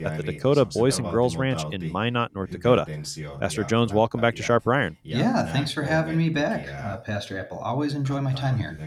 at the Dakota Boys and Girls Ranch in Minot, North Dakota. Pastor Jones, welcome back to Sharp Ryan. Yeah, thanks for having me back, Pastor Apple. Always enjoy my time here.